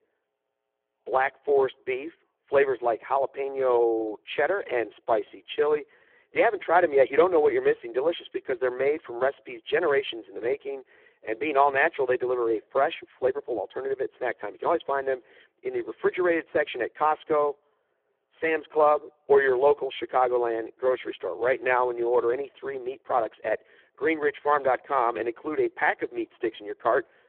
black forest beef, flavors like jalapeno cheddar, and spicy chili. If you haven't tried them yet, you don't know what you're missing. Delicious because they're made from recipes generations in the making. And being all natural, they deliver a fresh, flavorful alternative at snack time. You can always find them in the refrigerated section at Costco, Sam's Club, or your local Chicagoland grocery store. Right now, when you order any three meat products at greenridgefarm.com and include a pack of meat sticks in your cart,